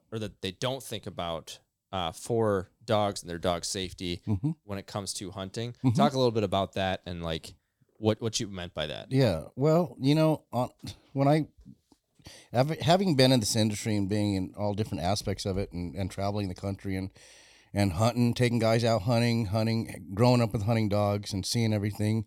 or that they don't think about uh, for dogs and their dog safety mm-hmm. when it comes to hunting. Mm-hmm. Talk a little bit about that and like what what you meant by that. Yeah, well, you know, when I having been in this industry and being in all different aspects of it and, and traveling the country and and hunting, taking guys out hunting, hunting, growing up with hunting dogs and seeing everything.